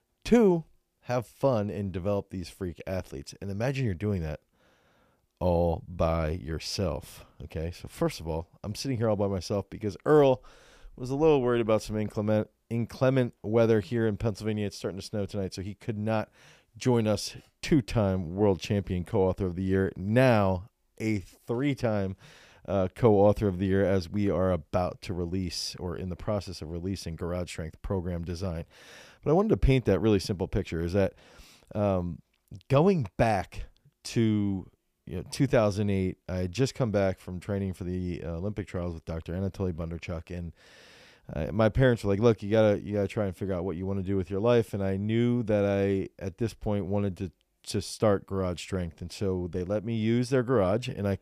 two, have fun and develop these freak athletes. And imagine you're doing that all by yourself. Okay, so first of all, I'm sitting here all by myself because Earl was a little worried about some inclement. Inclement weather here in Pennsylvania. It's starting to snow tonight, so he could not join us. Two-time world champion, co-author of the year. Now a three-time uh, co-author of the year, as we are about to release or in the process of releasing Garage Strength Program Design. But I wanted to paint that really simple picture: is that um, going back to 2008? You know, I had just come back from training for the uh, Olympic Trials with Doctor Anatoly Bunderchuk and. Uh, my parents were like, look, you gotta, you gotta try and figure out what you want to do with your life. And I knew that I, at this point wanted to, to start garage strength. And so they let me use their garage and I